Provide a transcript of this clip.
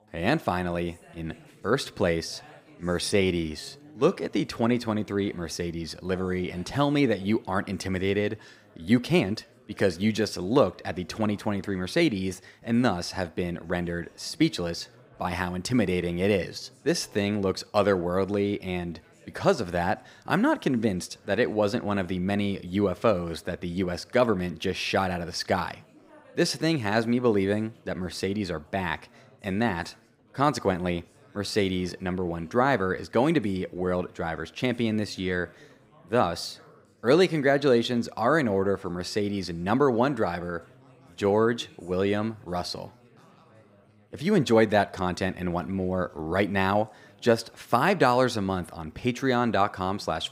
And finally, in first place, Mercedes. Look at the 2023 Mercedes livery and tell me that you aren't intimidated. You can't because you just looked at the 2023 Mercedes and thus have been rendered speechless by how intimidating it is. This thing looks otherworldly, and because of that, I'm not convinced that it wasn't one of the many UFOs that the US government just shot out of the sky. This thing has me believing that Mercedes are back and that, consequently, Mercedes number one driver is going to be World Drivers Champion this year. Thus, early congratulations are in order for Mercedes' number one driver, George William Russell. If you enjoyed that content and want more right now, just $5 a month on patreon.com slash